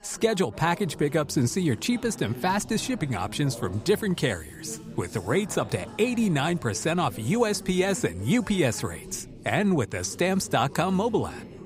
Schedule package pickups and see your cheapest and fastest shipping options from different carriers. With rates up to 89% off USPS and UPS rates. And with the Stamps.com mobile app,